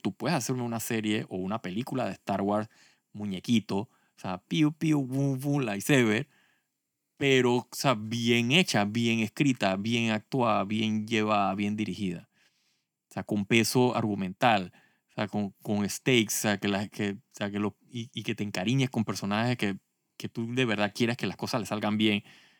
tú puedes hacerme una serie o una película de Star Wars, muñequito, o sea, piu, piu, boom, boom, pero, o sea, bien hecha, bien escrita, bien actuada, bien llevada, bien dirigida. O sea, con peso argumental, o sea, con, con stakes, o sea, que la, que, o sea que lo, y, y que te encariñes con personajes que, que tú de verdad quieras que las cosas le salgan bien,